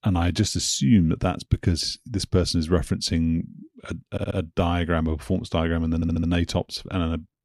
and I just assume that that's because this person is referencing a, a diagram, a performance diagram in the NATOPS and a